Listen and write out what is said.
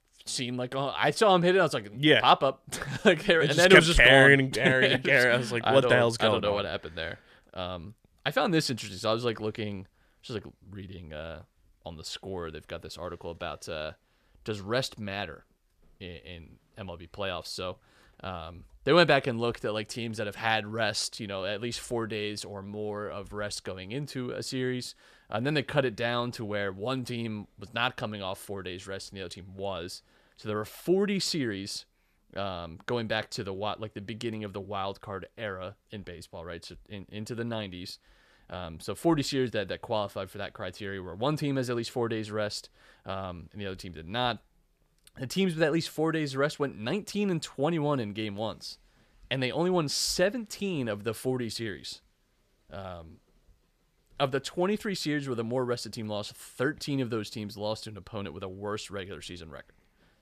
seem like. oh I saw him hit it. I was like, yeah, pop up. like, and, and then it was just carrying, going, and, carrying and, just, and carrying. I was like, I what the hell's going on? I don't know going? what happened there. Um, I found this interesting. So I was like looking, just like reading uh, on the score. They've got this article about uh, does rest matter in, in MLB playoffs? So um, they went back and looked at like teams that have had rest, you know, at least four days or more of rest going into a series. And then they cut it down to where one team was not coming off four days rest and the other team was. So there were 40 series. Um, going back to the what, like the beginning of the wild card era in baseball, right? So in, into the nineties. Um, so forty series that that qualified for that criteria, where one team has at least four days rest, um, and the other team did not. The teams with at least four days rest went nineteen and twenty-one in game once, and they only won seventeen of the forty series. Um, of the twenty-three series with the more rested team lost, thirteen of those teams lost to an opponent with a worse regular season record.